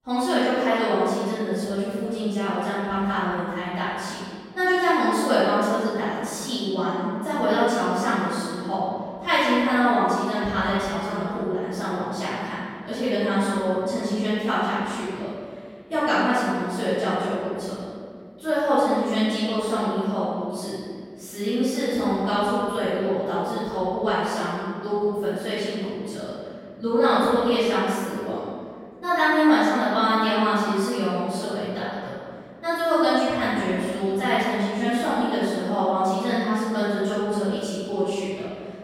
洪世伟就开着王琦正的车去附近加油站帮他的轮胎打气。那就在洪世伟帮车子打气完，再回到桥上的时候，他已经看到王琦正趴在桥上的护栏上往下看，而且跟他说陈其轩跳下去了，要赶快请洪世伟叫救护车。最后陈其轩经过送医后不治。死因是从高处坠落，导致头部外伤、颅骨粉碎性骨折、颅脑挫裂伤，死亡。那当天晚上的报案电话其实是由洪世伟打的。那最后根据判决书，在陈其轩送医的时候，王其正他是跟着救护车一起过去的